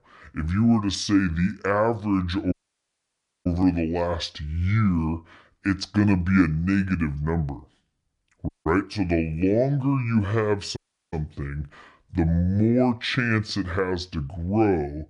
If you were to say the average over the last year, it's gonna be a negative number, right? So the longer you have something, the more chance it has to grow